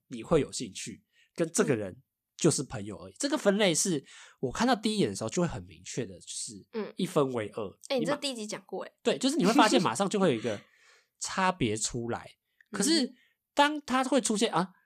你会有兴趣，跟这个人。嗯就是朋友而已。这个分类是我看到第一眼的时候就会很明确的，就是嗯，一分为二。哎、嗯欸，你这第一集讲过诶对，就是你会发现马上就会有一个差别出来。嗯、可是，当他会出现啊